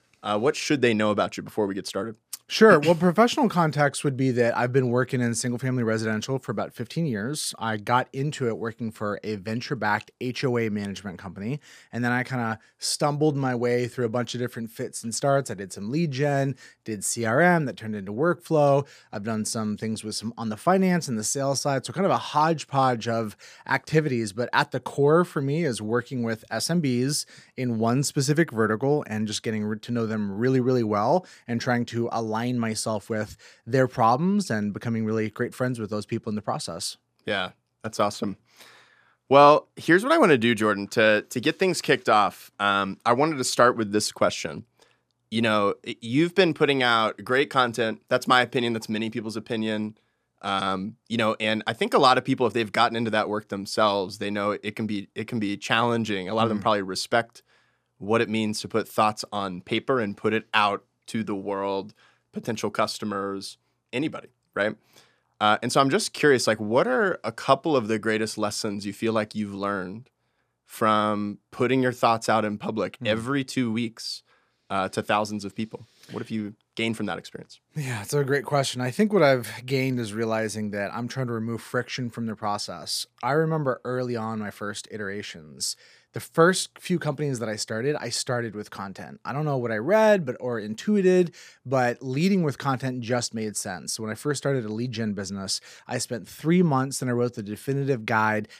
Uh, what should they know about you before we get started? Sure. Well, professional context would be that I've been working in single family residential for about 15 years. I got into it working for a venture backed HOA management company. And then I kind of stumbled my way through a bunch of different fits and starts. I did some lead gen, did CRM that turned into workflow. I've done some things with some on the finance and the sales side. So, kind of a hodgepodge of activities. But at the core for me is working with SMBs in one specific vertical and just getting to know them really, really well and trying to align myself with their problems and becoming really great friends with those people in the process. Yeah, that's awesome. Well, here's what I want to do, Jordan, to, to get things kicked off. Um, I wanted to start with this question. You know, you've been putting out great content. That's my opinion, that's many people's opinion. Um, you know, and I think a lot of people, if they've gotten into that work themselves, they know it can be it can be challenging. A lot mm. of them probably respect what it means to put thoughts on paper and put it out to the world. Potential customers, anybody, right? Uh, and so I'm just curious, like, what are a couple of the greatest lessons you feel like you've learned from putting your thoughts out in public mm. every two weeks uh, to thousands of people? What have you gained from that experience? Yeah, it's a great question. I think what I've gained is realizing that I'm trying to remove friction from the process. I remember early on my first iterations. The first few companies that I started, I started with content. I don't know what I read, but or intuited, but leading with content just made sense. When I first started a lead gen business, I spent three months, and I wrote the definitive guide